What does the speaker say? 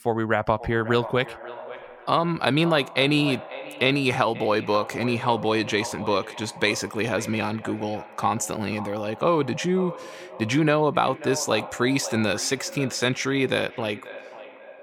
we wrap up here, real quick? Um, I mean, like any. Any Hellboy book, any Hellboy adjacent book just basically has me on Google constantly and they're like, Oh, did you did you know about this like priest in the sixteenth century that like